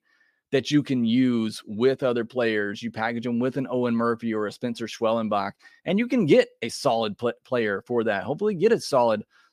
That you can use with other players. You package them with an Owen Murphy or a Spencer Schwellenbach, and you can get a solid pl- player for that. Hopefully, get a solid